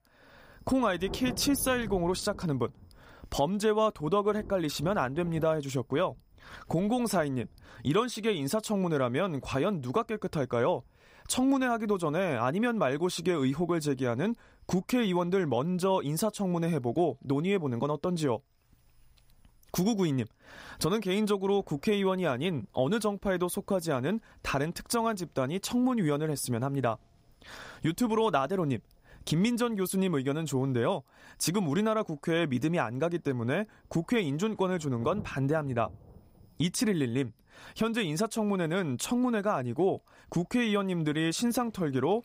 콩 아이디 k 7410으로 시작하는 분 범죄와 도덕을 헷갈리시면 안 됩니다 해주셨고요 0 0사2님 이런 식의 인사청문회라면 과연 누가 깨끗할까요 청문회 하기도 전에 아니면 말고 식의 의혹을 제기하는 국회의원들 먼저 인사청문회 해보고 논의해 보는 건 어떤지요 9992님, 저는 개인적으로 국회의원이 아닌 어느 정파에도 속하지 않은 다른 특정한 집단이 청문위원을 했으면 합니다. 유튜브로 나대로님, 김민전 교수님 의견은 좋은데요. 지금 우리나라 국회에 믿음이 안 가기 때문에 국회 인준권을 주는 건 반대합니다. 2711님, 현재 인사청문회는 청문회가 아니고 국회의원님들이 신상 털기로